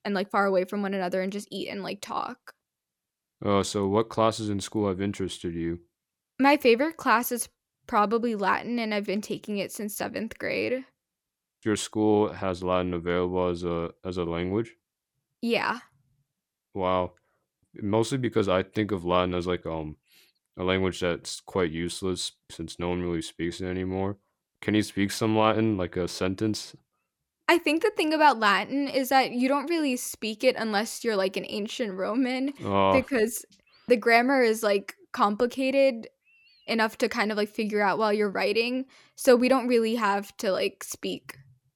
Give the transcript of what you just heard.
and like far away from one another and just eat and like talk. Oh, uh, so what classes in school have interested you? My favorite class is probably Latin and I've been taking it since seventh grade. Your school has Latin available as a as a language? Yeah. Wow. Mostly because I think of Latin as like um, a language that's quite useless since no one really speaks it anymore. Can you speak some Latin, like a sentence? I think the thing about Latin is that you don't really speak it unless you're like an ancient Roman oh. because the grammar is like complicated enough to kind of like figure out while you're writing. So we don't really have to like speak.